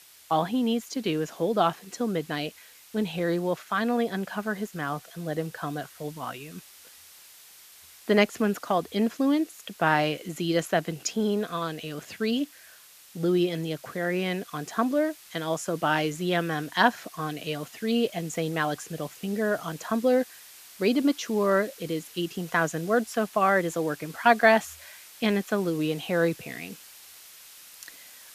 all he needs to do is hold off until midnight. When Harry will finally uncover his mouth and let him come at full volume. The next one's called Influenced by Zeta17 on AO3, Louis and the Aquarian on Tumblr, and also by ZMMF on AO3 and Zane Malik's Middle Finger on Tumblr. Rated mature, it is 18,000 words so far, it is a work in progress, and it's a Louie and Harry pairing.